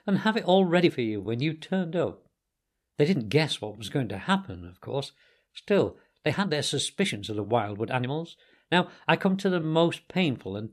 and have it all ready for you when you turned up. They didn't guess what was going to happen, of course. Still, they had their suspicions of the wildwood animals. Now I come to the most painful and